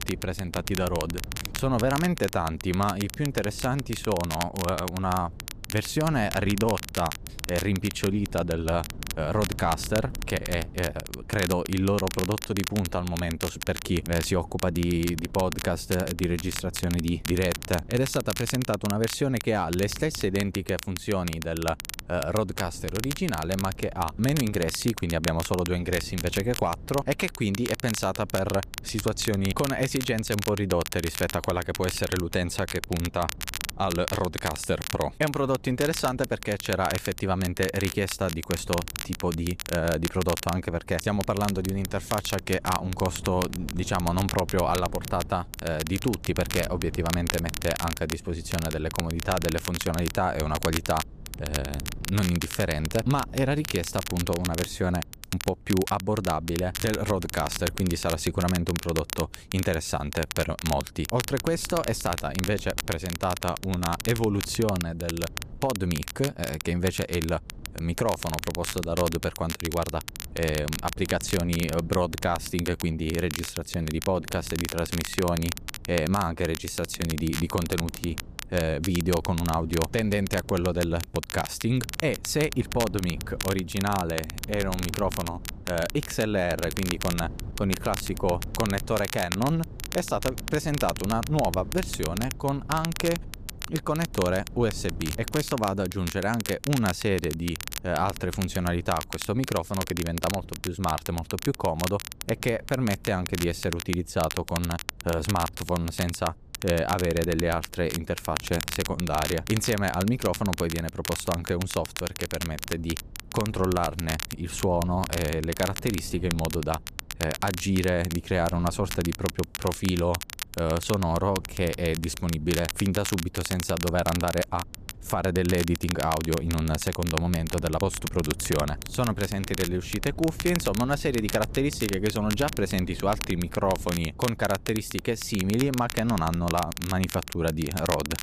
presentati da Rode? Sono veramente tanti, ma i più interessanti sono uh, una versione ridotta e rimpicciolita del. Uh, Rodcaster che è uh, credo il loro prodotto di punta al momento per chi uh, si occupa di, di podcast e di registrazione di dirette ed è stata presentata una versione che ha le stesse identiche funzioni del uh, Rodcaster originale ma che ha meno ingressi quindi abbiamo solo due ingressi invece che quattro e che quindi è pensata per situazioni con esigenze un po' ridotte rispetto a quella che può essere l'utenza che punta al Roadcaster Pro è un prodotto interessante perché c'era effettivamente richiesta di questo tipo di, eh, di prodotto anche perché stiamo parlando di un'interfaccia che ha un costo diciamo non proprio alla portata eh, di tutti perché obiettivamente mette anche a disposizione delle comodità delle funzionalità e una qualità eh, non indifferente ma era richiesta appunto una versione un po' più abbordabile del Rodecaster, quindi sarà sicuramente un prodotto interessante per molti. Oltre a questo è stata invece presentata una evoluzione del PodMic, eh, che invece è il microfono proposto da Rode per quanto riguarda eh, applicazioni broadcasting, quindi registrazione di podcast e di trasmissioni, eh, ma anche registrazione di, di contenuti eh, video con un audio tendente a quello del podcasting e se il podmic originale era un microfono eh, XLR quindi con, con il classico connettore Canon è stata presentata una nuova versione con anche il connettore USB e questo va ad aggiungere anche una serie di eh, altre funzionalità a questo microfono che diventa molto più smart molto più comodo e che permette anche di essere utilizzato con eh, smartphone senza eh, avere delle altre interfacce secondarie insieme al microfono, poi viene proposto anche un software che permette di controllarne il suono e le caratteristiche in modo da eh, agire di creare una sorta di proprio profilo eh, sonoro che è disponibile fin da subito senza dover andare a fare dell'editing audio in un secondo momento della post-produzione. Sono presenti delle uscite cuffie, insomma, una serie di caratteristiche che sono già presenti su altri microfoni con caratteristiche simili, ma che non hanno la manifattura di Rode.